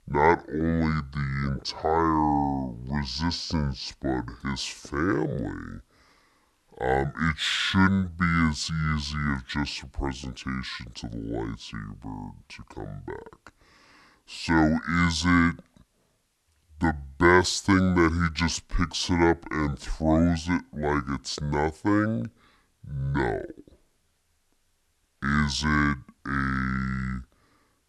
not only the entire resistance but his family, um, it shouldn't be as easy of just a presentation to the lightsaber to come back. So is it the best thing that he just picks it up and throws it like it's nothing? No. Is it a?